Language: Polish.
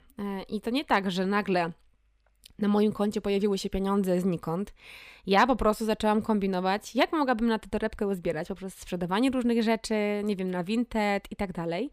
I to nie tak, że nagle na moim koncie pojawiły się pieniądze znikąd. Ja po prostu zaczęłam kombinować, jak mogłabym na tę torebkę uzbierać, poprzez sprzedawanie różnych rzeczy, nie wiem, na Vinted i tak dalej.